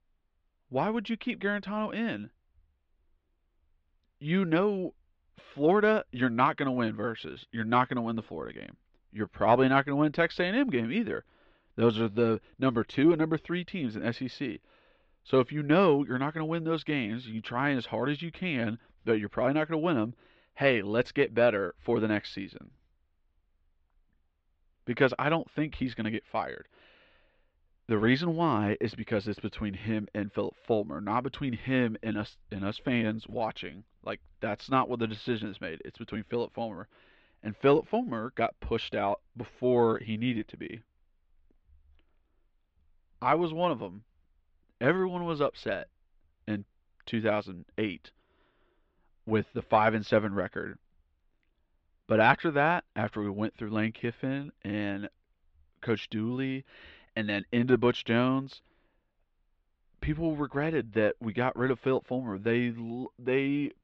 Why would you keep Garantano in? You know, Florida. You're not going to win versus. You're not going to win the Florida game. You're probably not going to win Texas A&M game either. Those are the number two and number three teams in SEC. So if you know you're not going to win those games, you try as hard as you can, but you're probably not going to win them. Hey, let's get better for the next season. Because I don't think he's going to get fired. The reason why is because it's between him and Philip Fulmer, not between him and us and us fans watching. Like that's not what the decision is made. It's between Philip Fulmer and Philip Fulmer got pushed out before he needed to be. I was one of them. Everyone was upset in two thousand eight with the five and seven record. But after that, after we went through Lane Kiffin and Coach Dooley, and then into Butch Jones, people regretted that we got rid of Philip Fulmer. They they